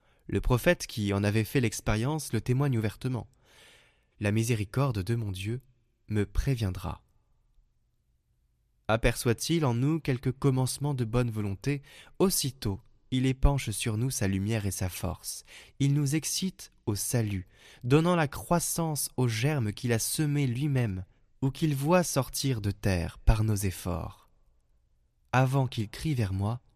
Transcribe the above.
Le prophète qui en avait fait l'expérience le témoigne ouvertement. La miséricorde de mon Dieu me préviendra. Aperçoit-il en nous quelque commencement de bonne volonté, aussitôt il épanche sur nous sa lumière et sa force. Il nous excite au salut, donnant la croissance au germe qu'il a semé lui-même, ou qu'il voit sortir de terre par nos efforts. Avant qu'il crie vers moi,